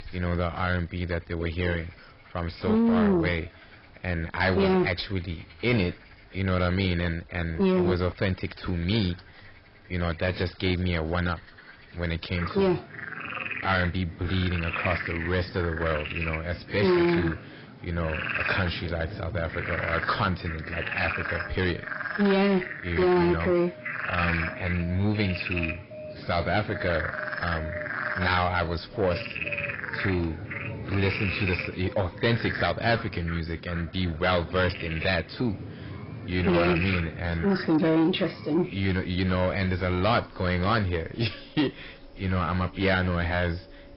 you know the r&b that they were hearing from so mm. far away and i was yeah. actually in it you know what i mean and and yeah. it was authentic to me you know that just gave me a one up when it came to R and B bleeding across the rest of the world, you know, especially yeah. to you know a country like South Africa or a continent like Africa, period. Yeah, you, yeah, you I know, agree. Um, and moving to South Africa, um, now I was forced to listen to this authentic South African music and be well versed in that too. You know yeah. what I mean? And It must have been very interesting. You know, you know, and there's a lot going on here. you know, Amapiano has